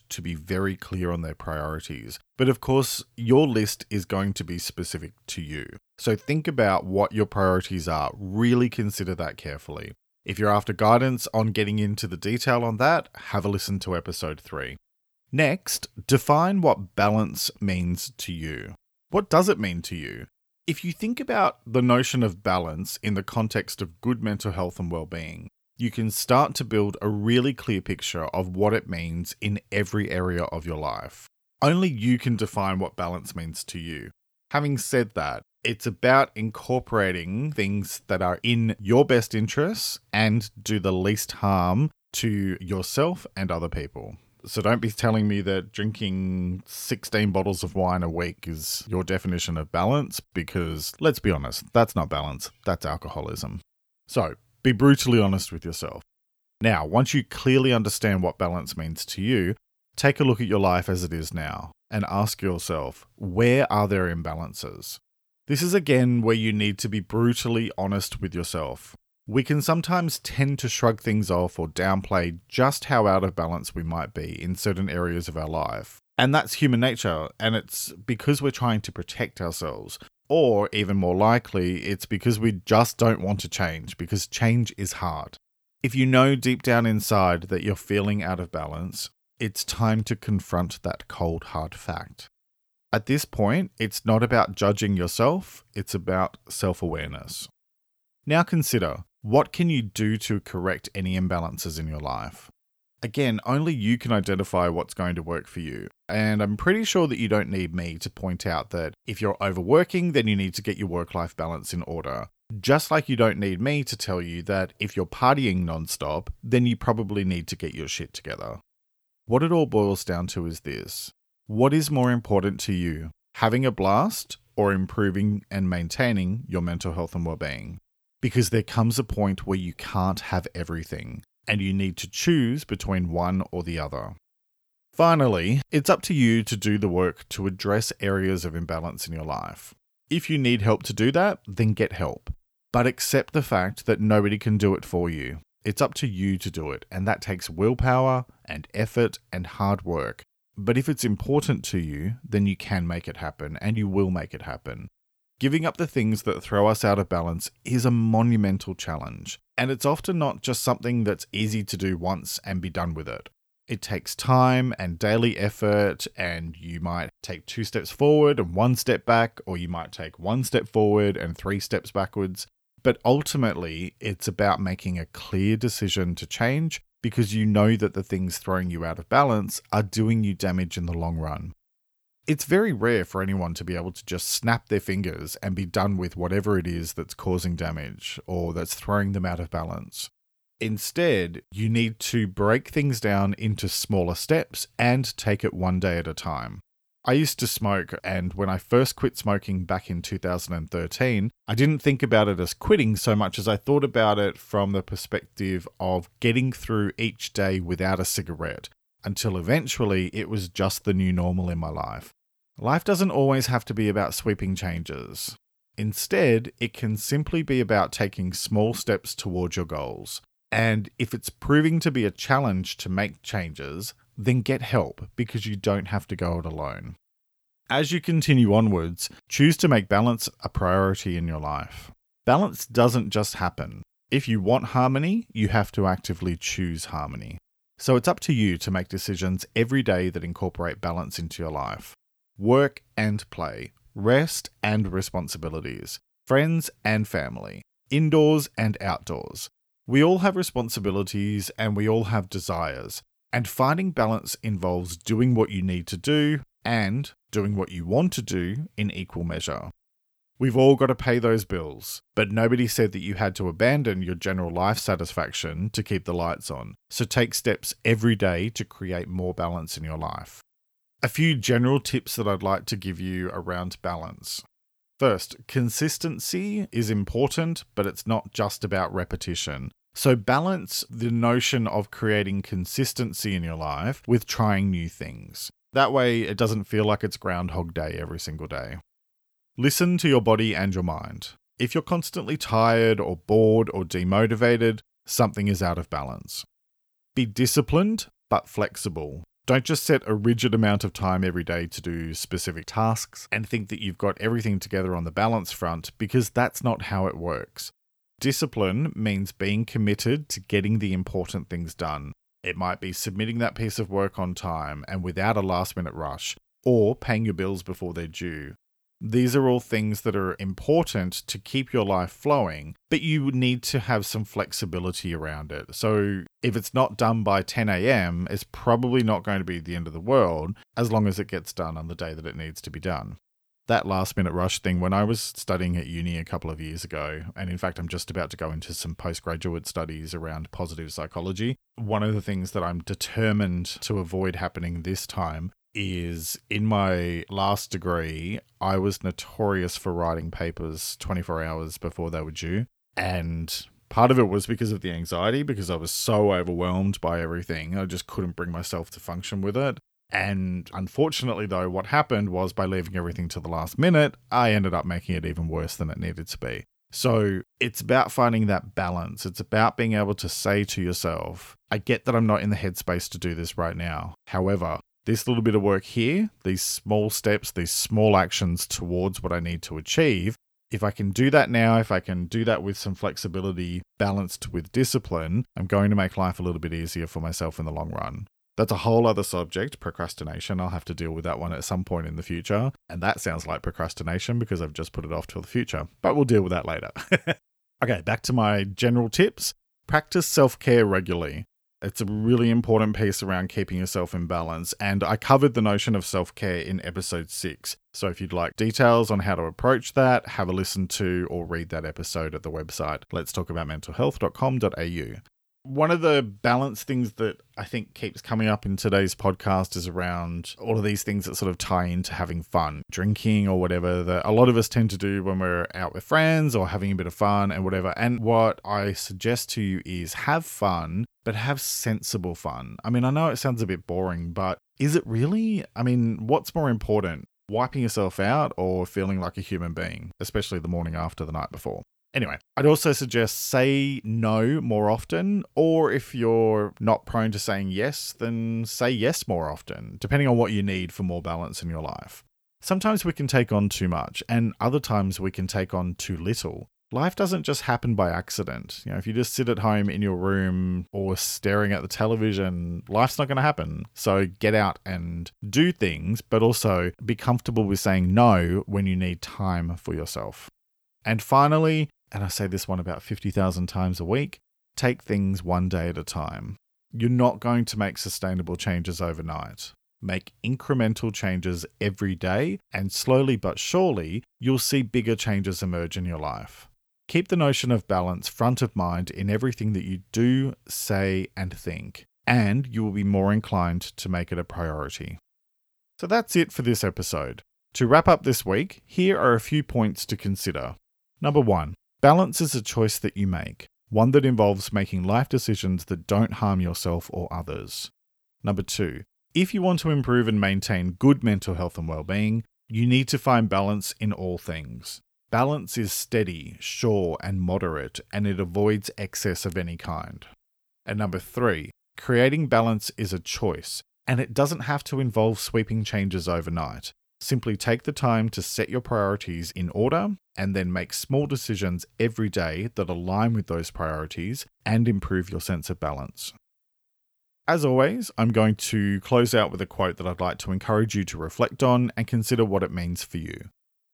to be very clear on their priorities. But of course, your list is going to be specific to you. So think about what your priorities are. Really consider that carefully. If you're after guidance on getting into the detail on that, have a listen to episode three. Next, define what balance means to you. What does it mean to you? If you think about the notion of balance in the context of good mental health and well-being, you can start to build a really clear picture of what it means in every area of your life. Only you can define what balance means to you. Having said that, it's about incorporating things that are in your best interests and do the least harm to yourself and other people. So, don't be telling me that drinking 16 bottles of wine a week is your definition of balance, because let's be honest, that's not balance, that's alcoholism. So, be brutally honest with yourself. Now, once you clearly understand what balance means to you, take a look at your life as it is now and ask yourself, where are there imbalances? This is again where you need to be brutally honest with yourself. We can sometimes tend to shrug things off or downplay just how out of balance we might be in certain areas of our life. And that's human nature, and it's because we're trying to protect ourselves. Or even more likely, it's because we just don't want to change, because change is hard. If you know deep down inside that you're feeling out of balance, it's time to confront that cold hard fact. At this point, it's not about judging yourself, it's about self awareness. Now consider. What can you do to correct any imbalances in your life? Again, only you can identify what's going to work for you, and I'm pretty sure that you don't need me to point out that if you're overworking, then you need to get your work-life balance in order. Just like you don't need me to tell you that if you're partying non-stop, then you probably need to get your shit together. What it all boils down to is this: what is more important to you, having a blast or improving and maintaining your mental health and well-being? Because there comes a point where you can't have everything, and you need to choose between one or the other. Finally, it's up to you to do the work to address areas of imbalance in your life. If you need help to do that, then get help. But accept the fact that nobody can do it for you. It's up to you to do it, and that takes willpower and effort and hard work. But if it's important to you, then you can make it happen, and you will make it happen. Giving up the things that throw us out of balance is a monumental challenge. And it's often not just something that's easy to do once and be done with it. It takes time and daily effort, and you might take two steps forward and one step back, or you might take one step forward and three steps backwards. But ultimately, it's about making a clear decision to change because you know that the things throwing you out of balance are doing you damage in the long run. It's very rare for anyone to be able to just snap their fingers and be done with whatever it is that's causing damage or that's throwing them out of balance. Instead, you need to break things down into smaller steps and take it one day at a time. I used to smoke, and when I first quit smoking back in 2013, I didn't think about it as quitting so much as I thought about it from the perspective of getting through each day without a cigarette. Until eventually it was just the new normal in my life. Life doesn't always have to be about sweeping changes. Instead, it can simply be about taking small steps towards your goals. And if it's proving to be a challenge to make changes, then get help because you don't have to go it alone. As you continue onwards, choose to make balance a priority in your life. Balance doesn't just happen. If you want harmony, you have to actively choose harmony. So, it's up to you to make decisions every day that incorporate balance into your life work and play, rest and responsibilities, friends and family, indoors and outdoors. We all have responsibilities and we all have desires, and finding balance involves doing what you need to do and doing what you want to do in equal measure. We've all got to pay those bills, but nobody said that you had to abandon your general life satisfaction to keep the lights on. So take steps every day to create more balance in your life. A few general tips that I'd like to give you around balance. First, consistency is important, but it's not just about repetition. So balance the notion of creating consistency in your life with trying new things. That way, it doesn't feel like it's Groundhog Day every single day. Listen to your body and your mind. If you're constantly tired or bored or demotivated, something is out of balance. Be disciplined but flexible. Don't just set a rigid amount of time every day to do specific tasks and think that you've got everything together on the balance front because that's not how it works. Discipline means being committed to getting the important things done. It might be submitting that piece of work on time and without a last minute rush or paying your bills before they're due these are all things that are important to keep your life flowing but you need to have some flexibility around it so if it's not done by 10am it's probably not going to be the end of the world as long as it gets done on the day that it needs to be done that last minute rush thing when i was studying at uni a couple of years ago and in fact i'm just about to go into some postgraduate studies around positive psychology one of the things that i'm determined to avoid happening this time Is in my last degree, I was notorious for writing papers 24 hours before they were due. And part of it was because of the anxiety, because I was so overwhelmed by everything. I just couldn't bring myself to function with it. And unfortunately, though, what happened was by leaving everything to the last minute, I ended up making it even worse than it needed to be. So it's about finding that balance. It's about being able to say to yourself, I get that I'm not in the headspace to do this right now. However, this little bit of work here, these small steps, these small actions towards what I need to achieve, if I can do that now, if I can do that with some flexibility balanced with discipline, I'm going to make life a little bit easier for myself in the long run. That's a whole other subject, procrastination. I'll have to deal with that one at some point in the future. And that sounds like procrastination because I've just put it off till the future, but we'll deal with that later. okay, back to my general tips practice self care regularly. It's a really important piece around keeping yourself in balance. And I covered the notion of self care in episode six. So if you'd like details on how to approach that, have a listen to or read that episode at the website. Let's talk about mentalhealth.com.au. One of the balanced things that I think keeps coming up in today's podcast is around all of these things that sort of tie into having fun, drinking or whatever that a lot of us tend to do when we're out with friends or having a bit of fun and whatever. And what I suggest to you is have fun, but have sensible fun. I mean, I know it sounds a bit boring, but is it really? I mean, what's more important, wiping yourself out or feeling like a human being, especially the morning after the night before? Anyway, I'd also suggest say no more often or if you're not prone to saying yes, then say yes more often, depending on what you need for more balance in your life. Sometimes we can take on too much and other times we can take on too little. Life doesn't just happen by accident. You know, if you just sit at home in your room or staring at the television, life's not going to happen. So get out and do things, but also be comfortable with saying no when you need time for yourself. And finally, and I say this one about 50,000 times a week take things one day at a time. You're not going to make sustainable changes overnight. Make incremental changes every day, and slowly but surely, you'll see bigger changes emerge in your life. Keep the notion of balance front of mind in everything that you do, say, and think, and you will be more inclined to make it a priority. So that's it for this episode. To wrap up this week, here are a few points to consider. Number one, balance is a choice that you make one that involves making life decisions that don't harm yourself or others number two if you want to improve and maintain good mental health and well-being you need to find balance in all things balance is steady sure and moderate and it avoids excess of any kind and number three creating balance is a choice and it doesn't have to involve sweeping changes overnight Simply take the time to set your priorities in order and then make small decisions every day that align with those priorities and improve your sense of balance. As always, I'm going to close out with a quote that I'd like to encourage you to reflect on and consider what it means for you.